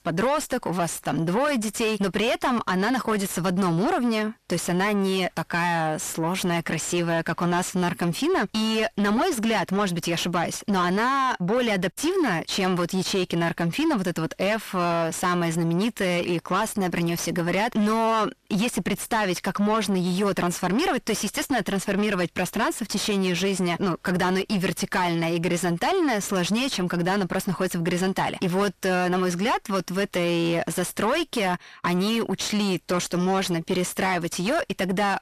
подросток, у вас там двое детей, но при этом она находится в одном уровне, то есть она не такая сложная, красивая, как у нас наркомфина, и на мой взгляд, может быть я ошибаюсь, но она более адаптивна, чем вот ячейки наркомфина, вот это вот F самая знаменитая и классная, про нее все говорят, но если представить, как можно ее трансформировать, то есть естественно трансформировать пространство в течение жизни, ну когда оно и вертикальное, и горизонтальное сложнее, чем когда она просто находится в горизонтали. И вот, на мой взгляд, вот в этой застройке они учли то, что можно перестраивать ее, и тогда